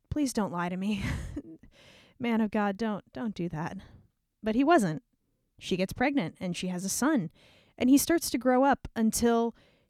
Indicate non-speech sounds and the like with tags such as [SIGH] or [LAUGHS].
"Please don't lie to me." [LAUGHS] Man of God, don't don't do that. But he wasn't. She gets pregnant and she has a son. And he starts to grow up until